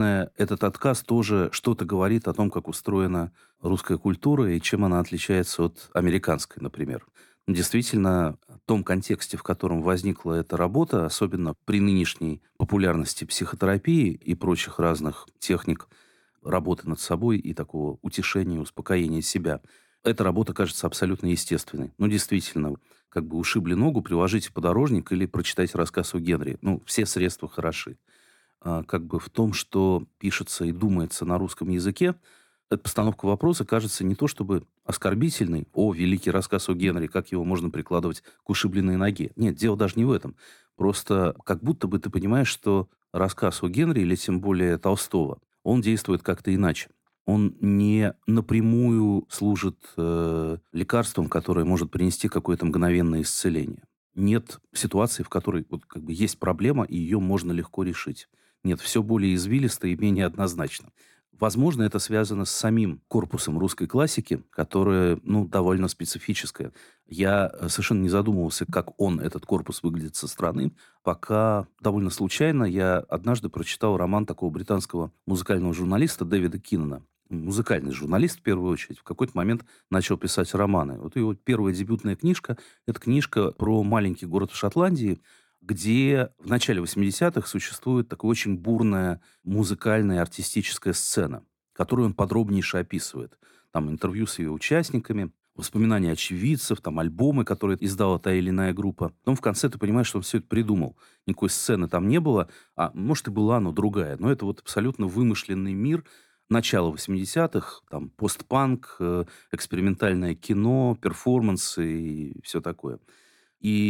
этот отказ тоже что-то говорит о том, как устроена русская культура и чем она отличается от американской, например. Но действительно, в том контексте, в котором возникла эта работа, особенно при нынешней популярности психотерапии и прочих разных техник работы над собой и такого утешения, успокоения себя, эта работа кажется абсолютно естественной. Ну, действительно, как бы ушибли ногу, приложите подорожник или прочитайте рассказ о Генри. Ну, все средства хороши. А, как бы в том, что пишется и думается на русском языке, эта постановка вопроса кажется не то чтобы оскорбительной о великий рассказ о Генри, как его можно прикладывать к ушибленной ноге. Нет, дело даже не в этом. Просто как будто бы ты понимаешь, что рассказ о Генри или тем более Толстого, он действует как-то иначе. Он не напрямую служит э, лекарством, которое может принести какое-то мгновенное исцеление. Нет ситуации, в которой вот, как бы есть проблема, и ее можно легко решить. Нет, все более извилисто и менее однозначно. Возможно, это связано с самим корпусом русской классики, которая ну, довольно специфическая. Я совершенно не задумывался, как он, этот корпус, выглядит со стороны, пока довольно случайно я однажды прочитал роман такого британского музыкального журналиста Дэвида кинана музыкальный журналист, в первую очередь, в какой-то момент начал писать романы. Вот его первая дебютная книжка, это книжка про маленький город в Шотландии, где в начале 80-х существует такая очень бурная музыкальная артистическая сцена, которую он подробнейше описывает. Там интервью с ее участниками, воспоминания очевидцев, там альбомы, которые издала та или иная группа. Но в конце ты понимаешь, что он все это придумал. Никакой сцены там не было, а может и была, но другая. Но это вот абсолютно вымышленный мир, Начало 80-х, там, постпанк, экспериментальное кино, перформансы и все такое. И